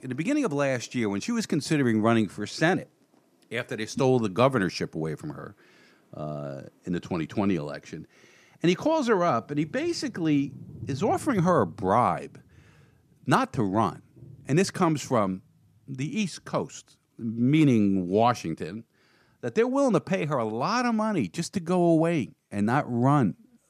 in the beginning of last year when she was considering running for Senate after they stole the governorship away from her uh, in the 2020 election. And he calls her up, and he basically is offering her a bribe not to run. And this comes from the East Coast, meaning Washington, that they're willing to pay her a lot of money just to go away and not run